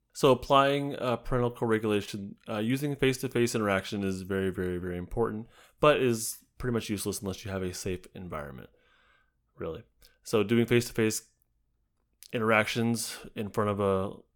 so applying uh, parental co-regulation uh, using face-to-face interaction is very, very, very important, but is pretty much useless unless you have a safe environment, really. so doing face-to-face interactions in front of a